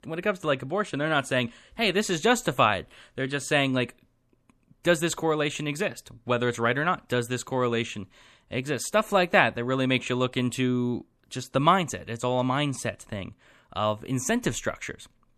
when it comes to like abortion, they're not saying hey this is justified. They're just saying like does this correlation exist? Whether it's right or not, does this correlation? Exists stuff like that that really makes you look into just the mindset. It's all a mindset thing, of incentive structures,